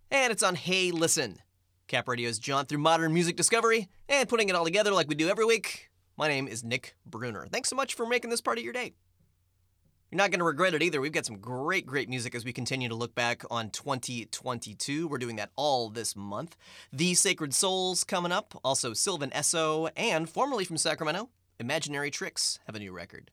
And it's on Hey Listen, Cap Radio's jaunt through modern music discovery and putting it all together like we do every week. My name is Nick Bruner. Thanks so much for making this part of your day. You're not going to regret it either. We've got some great, great music as we continue to look back on 2022. We're doing that all this month. The Sacred Souls coming up, also Sylvan Esso, and formerly from Sacramento, Imaginary Tricks have a new record.